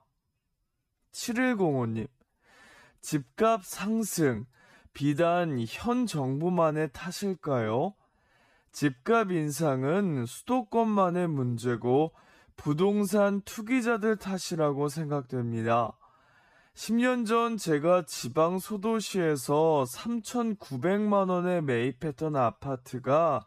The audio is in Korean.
7.1공원님, 집값 상승, 비단 현 정부만의 탓일까요? 집값 인상은 수도권만의 문제고 부동산 투기자들 탓이라고 생각됩니다. 10년 전 제가 지방 소도시에서 3,900만 원에 매입했던 아파트가